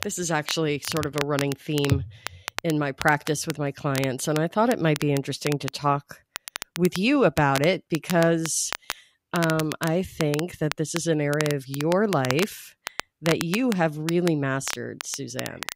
this is actually sort of a running theme in my practice with my clients and i thought it might be interesting to talk with you about it because um, i think that this is an area of your life that you have really mastered suzanne